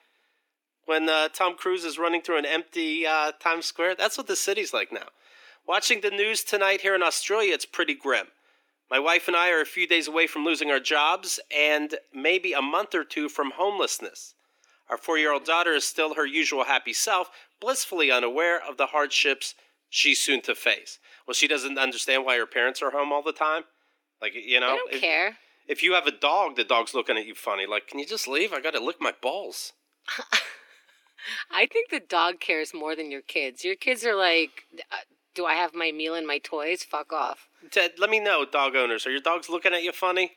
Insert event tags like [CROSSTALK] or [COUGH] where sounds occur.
When uh, Tom Cruise is running through an empty uh, Times Square? That's what the city's like now. Watching the news tonight here in Australia, it's pretty grim. My wife and I are a few days away from losing our jobs and maybe a month or two from homelessness. Our four-year-old mm-hmm. daughter is still her usual happy self, blissfully unaware of the hardships she's soon to face. Well, she doesn't understand why her parents are home all the time. Like you know, I don't if, care. If you have a dog, the dog's looking at you funny. Like, can you just leave? I got to lick my balls. [LAUGHS] I think the dog cares more than your kids. Your kids are like, do I have my meal and my toys? Fuck off. Ted, let me know, dog owners. Are your dogs looking at you funny?